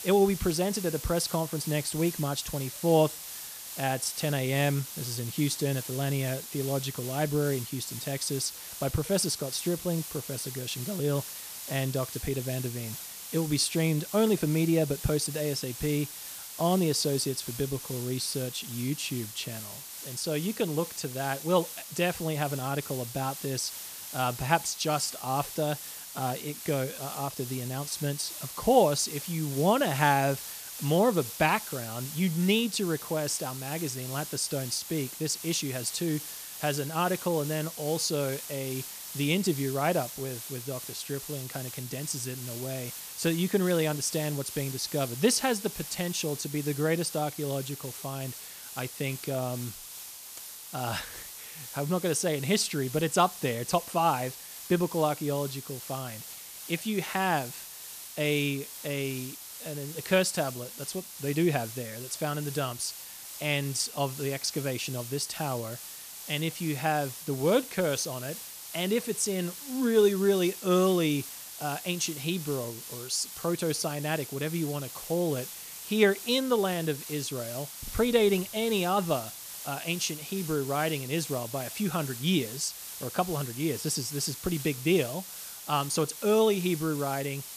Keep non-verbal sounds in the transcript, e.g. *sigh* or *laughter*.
It will be presented at a press conference next week, March 24th at 10 a.m. This is in Houston at the Lanier Theological Library in Houston, Texas, by Professor Scott Stripling, Professor Gershon Galil, and Dr. Peter van der Veen. It will be streamed only for media but posted ASAP on the Associates for Biblical Research YouTube channel and so you can look to that we'll definitely have an article about this uh, perhaps just after uh, it go uh, after the announcement of course if you want to have more of a background you would need to request our magazine let the stone speak this issue has two has an article and then also a the interview write up with with dr stripling and kind of condenses it in a way so that you can really understand what's being discovered this has the potential to be the greatest archaeological find i think um, uh, *laughs* i'm not going to say in history but it's up there top five biblical archaeological find if you have a a and a curse tablet. That's what they do have there. That's found in the dumps, and of the excavation of this tower. And if you have the word curse on it, and if it's in really, really early uh, ancient Hebrew or proto-Sinatic, whatever you want to call it, here in the land of Israel, predating any other uh, ancient Hebrew writing in Israel by a few hundred years or a couple hundred years. This is this is pretty big deal. Um, so it's early Hebrew writing,